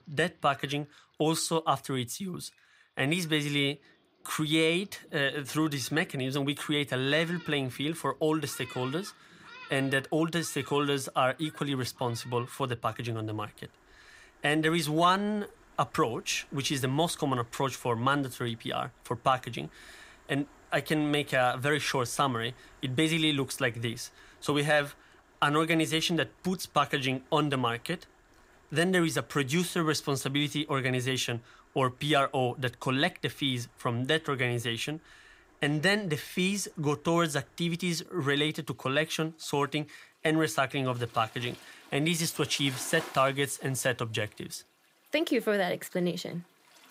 that packaging also after its use and is basically create uh, through this mechanism we create a level playing field for all the stakeholders and that all the stakeholders are equally responsible for the packaging on the market and there is one approach which is the most common approach for mandatory EPR for packaging and i can make a very short summary it basically looks like this so we have an organization that puts packaging on the market then there is a producer responsibility organization or pro that collect the fees from that organization and then the fees go towards activities related to collection sorting and recycling of the packaging and this is to achieve set targets and set objectives thank you for that explanation